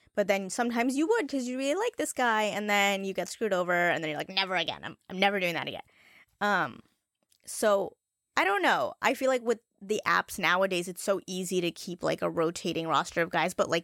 but then sometimes you would because you really like this guy, and then you get screwed over, and then you're like, never again. I'm, I'm never doing that again. Um, So, I don't know. I feel like with the apps nowadays, it's so easy to keep like a rotating roster of guys. But,